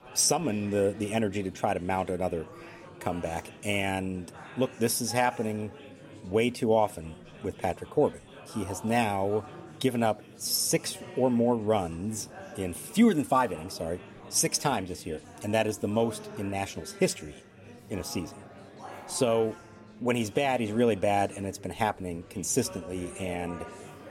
summon the the energy to try to mount another comeback and look this is happening way too often with patrick corbin he has now given up six or more runs in fewer than five innings, sorry, six times this year. And that is the most in nationals history in a season. So when he's bad, he's really bad and it's been happening consistently and